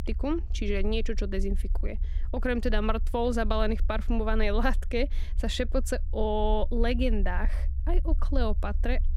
čiže niečo, čo dezinfikuje. Okrem teda mŕtvol zabalených v parfumovanej látke sa šepoce o legendách aj o Kleopatre.